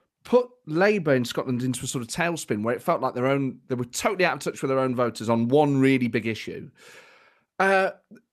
put Labour in Scotland into a sort of tailspin where it felt like their own, they were totally out of touch with their own voters on one really big issue. Uh,